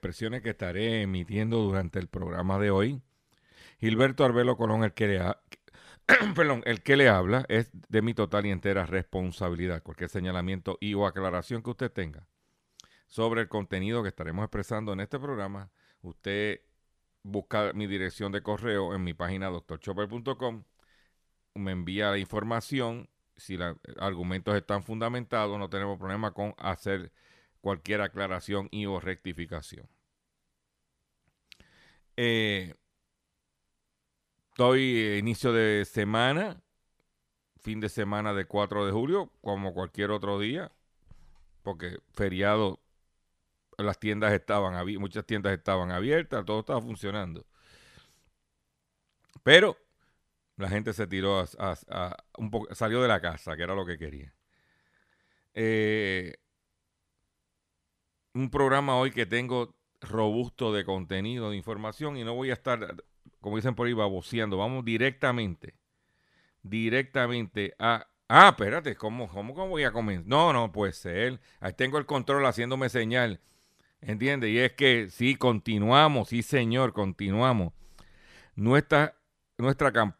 que estaré emitiendo durante el programa de hoy, Gilberto Arbelo Colón, el que, le ha, que, perdón, el que le habla es de mi total y entera responsabilidad. Cualquier señalamiento y o aclaración que usted tenga sobre el contenido que estaremos expresando en este programa, usted busca mi dirección de correo en mi página doctorchopper.com, me envía la información, si los argumentos están fundamentados, no tenemos problema con hacer cualquier aclaración y o rectificación. Eh, estoy eh, inicio de semana, fin de semana de 4 de julio, como cualquier otro día, porque feriado, las tiendas estaban abiertas, muchas tiendas estaban abiertas, todo estaba funcionando. Pero la gente se tiró a, a, a un po- salió de la casa, que era lo que quería. Eh, un programa hoy que tengo robusto de contenido, de información, y no voy a estar, como dicen por ahí, baboseando. Vamos directamente, directamente a... Ah, espérate, ¿cómo, cómo, cómo voy a comenzar? No, no, pues él. Ahí tengo el control haciéndome señal. ¿Entiendes? Y es que, sí, continuamos, sí, señor, continuamos. Nuestra, nuestra